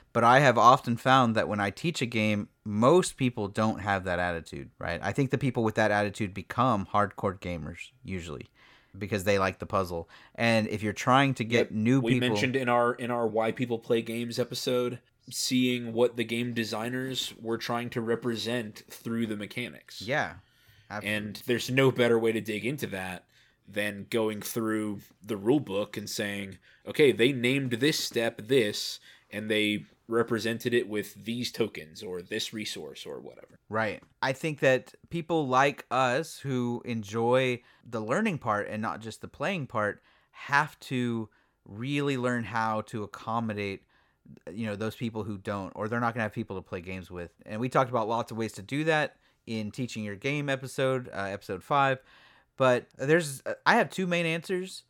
But I have often found that when I teach a game, most people don't have that attitude, right? I think the people with that attitude become hardcore gamers usually. Because they like the puzzle and if you're trying to get yep. new we people... we mentioned in our in our why people play games episode seeing what the game designers were trying to represent through the mechanics yeah I've... and there's no better way to dig into that than going through the rule book and saying, okay, they named this step this and they, represented it with these tokens or this resource or whatever. Right. I think that people like us who enjoy the learning part and not just the playing part have to really learn how to accommodate you know those people who don't or they're not going to have people to play games with. And we talked about lots of ways to do that in teaching your game episode uh, episode 5, but there's I have two main answers.